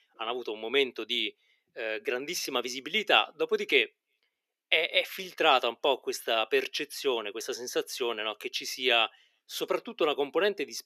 hanno avuto un momento di eh, grandissima visibilità, dopodiché è, è filtrata un po' questa percezione, questa sensazione no? che ci sia... Soprattutto una componente di